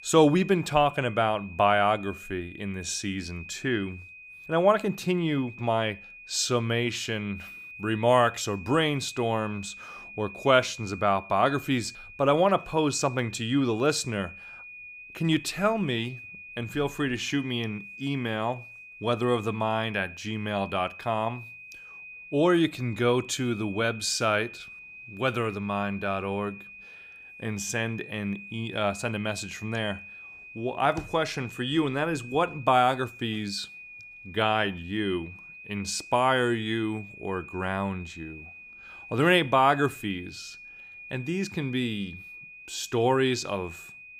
So, we've been talking about biography in this season, too. And I want to continue my summation remarks or brainstorms or questions about biographies, but I want to pose something to you, the listener. Can you tell me and feel free to shoot me an email, weatherofthemind at gmail.com? Or you can go to the website, weatherofthemind.org, and send, an e- uh, send a message from there. Well, I have a question for you, and that is what biographies guide you, inspire you, or ground you? Are there any biographies? And these can be stories of.